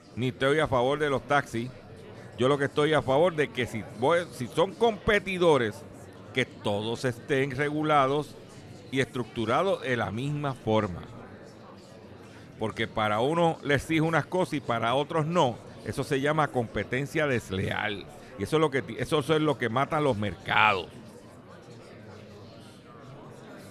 ni estoy a favor de los taxis, yo lo que estoy a favor de que si, voy, si son competidores, que todos estén regulados y estructurados de la misma forma. Porque para uno les exige unas cosas y para otros no. Eso se llama competencia desleal. Y eso es lo que, eso es lo que mata a los mercados.